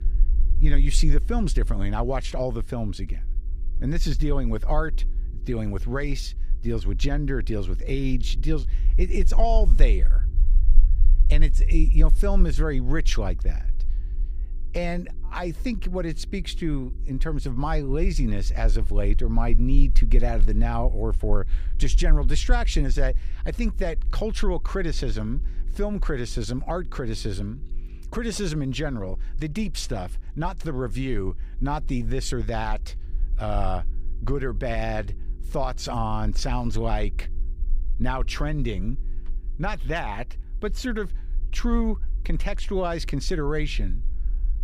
you know, you see the films differently. And I watched all the films again. And this is dealing with art, dealing with race, deals with gender, deals with age, deals, it, it's all there. And it's, you know, film is very rich like that. And I think what it speaks to in terms of my laziness as of late, or my need to get out of the now or for just general distraction, is that I think that cultural criticism, film criticism, art criticism, criticism in general, the deep stuff, not the review, not the this or that, uh, good or bad, thoughts on sounds like now trending, not that, but sort of true contextualized consideration.